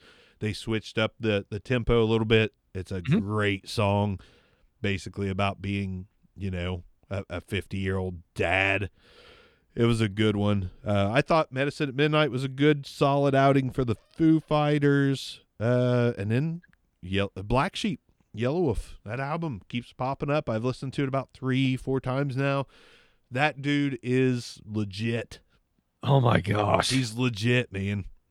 they switched up the, the tempo a little bit. It's a mm-hmm. great song, basically about being, you know, a 50 year old dad. It was a good one. Uh, I thought Medicine at Midnight was a good solid outing for the Foo Fighters. Uh, and then Ye- Black Sheep, Yellow Wolf, that album keeps popping up. I've listened to it about three, four times now. That dude is legit. Oh my gosh. He's legit, man.